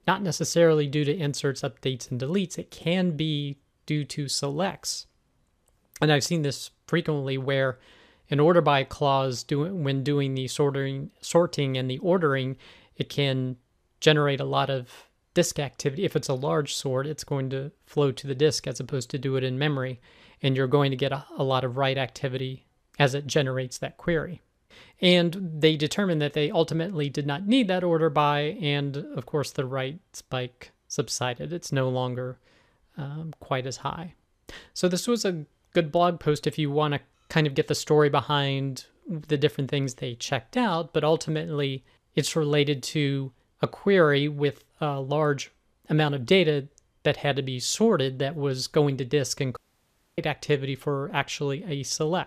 not necessarily due to inserts, updates, and deletes, it can be due to selects. And I've seen this frequently, where an order by clause, do, when doing the sorting, sorting and the ordering, it can generate a lot of disk activity. If it's a large sort, it's going to flow to the disk as opposed to do it in memory, and you're going to get a, a lot of write activity as it generates that query. And they determined that they ultimately did not need that order by, and of course the write spike subsided. It's no longer um, quite as high. So this was a good blog post if you want to kind of get the story behind the different things they checked out but ultimately it's related to a query with a large amount of data that had to be sorted that was going to disk and causing write activity for actually a